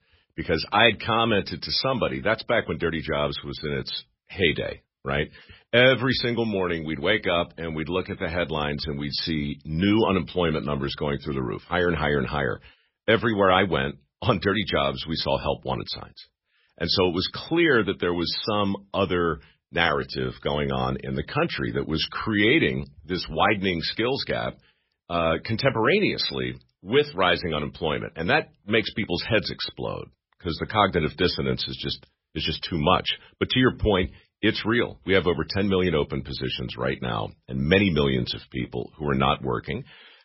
because i'd commented to somebody, that's back when dirty jobs was in its heyday. right? every single morning we'd wake up and we'd look at the headlines and we'd see new unemployment numbers going through the roof, higher and higher and higher. everywhere i went, on dirty jobs, we saw help wanted signs. and so it was clear that there was some other narrative going on in the country that was creating this widening skills gap uh, contemporaneously with rising unemployment. and that makes people's heads explode. Because the cognitive dissonance is just, is just too much. But to your point, it's real. We have over 10 million open positions right now and many millions of people who are not working.